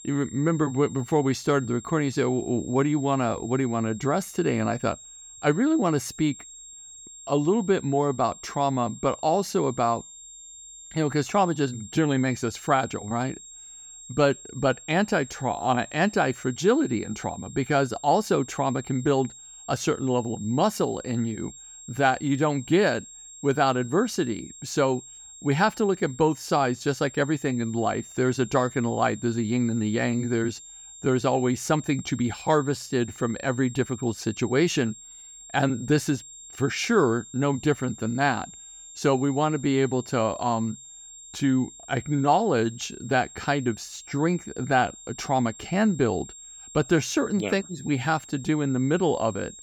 you remember before we started the recording you said well, what do you want what do you wanna address today and I thought I really want to speak a little bit more about trauma but also about. You know, because trauma just generally makes us fragile, right? But but anti anti fragility in trauma, because also trauma can build a certain level of muscle in you that you don't get without adversity. So we have to look at both sides, just like everything in life. There's a dark and a light, there's a yin and the yang. There's There's always something to be harvested from every difficult situation. And this is for sure no different than that. So we want to be able to um, to acknowledge that kind of strength that a trauma can build, but there's certain yeah. things we have to do in the middle of it,